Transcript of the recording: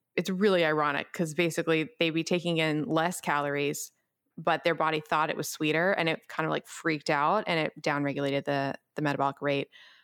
it's really ironic because basically they'd be taking in less calories but their body thought it was sweeter and it kind of like freaked out and it downregulated the the metabolic rate.